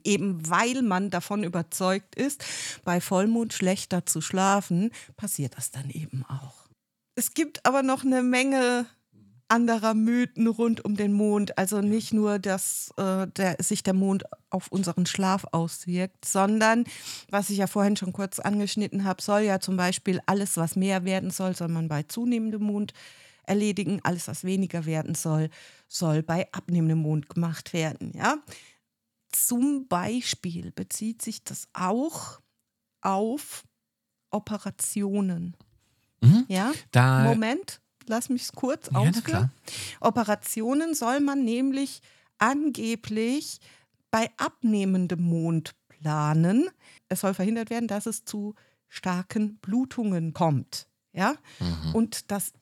Eben weil man davon überzeugt ist, bei Vollmond schlechter zu schlafen, passiert das dann eben auch. Es gibt aber noch eine Menge anderer Mythen rund um den Mond, also nicht nur, dass äh, der, sich der Mond auf unseren Schlaf auswirkt, sondern was ich ja vorhin schon kurz angeschnitten habe, soll ja zum Beispiel alles, was mehr werden soll, soll man bei zunehmendem Mond erledigen, alles, was weniger werden soll, soll bei abnehmendem Mond gemacht werden. Ja, zum Beispiel bezieht sich das auch auf Operationen. Mhm. Ja? Da Moment. Lass mich es kurz aufklären. Ja, Operationen soll man nämlich angeblich bei abnehmendem Mond planen. Es soll verhindert werden, dass es zu starken Blutungen kommt. Ja? Mhm. Und dass